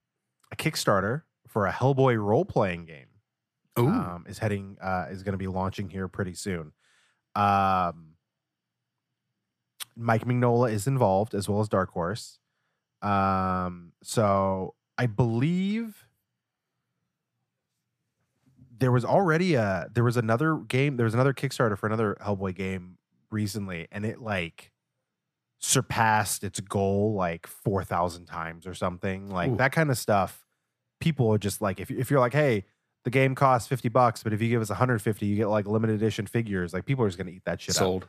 a Kickstarter for a Hellboy role-playing game Ooh. Um, is heading uh, is going to be launching here pretty soon um Mike Mignola is involved as well as Dark Horse um so i believe there was already a there was another game there was another kickstarter for another hellboy game recently and it like surpassed its goal like 4000 times or something like Ooh. that kind of stuff people are just like if if you're like hey the game costs fifty bucks, but if you give us one hundred fifty, you get like limited edition figures. Like people are just gonna eat that shit. Sold.